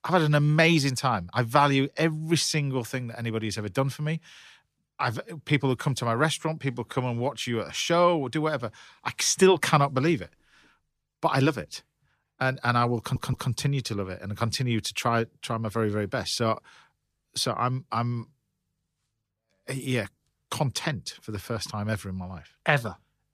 I've had an amazing time. I value every single thing that anybody has ever done for me. I've People who come to my restaurant, people come and watch you at a show or do whatever. I still cannot believe it, but I love it, and and I will continue to love it and continue to try try my very very best. So, so I'm I'm, yeah, content for the first time ever in my life. Ever,